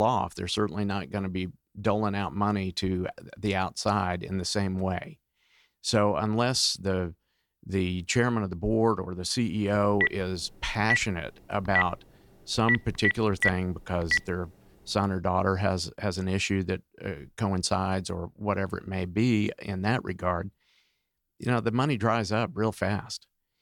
off, they're certainly not going to be doling out money to the outside in the same way. so unless the, the chairman of the board or the ceo is passionate about some particular thing because their son or daughter has, has an issue that uh, coincides or whatever it may be in that regard, you know, the money dries up real fast.